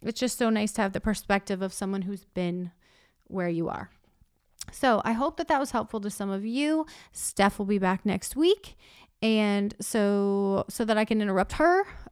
it's just so nice to have the perspective of someone who's been where you are so i hope that that was helpful to some of you steph will be back next week and so so that i can interrupt her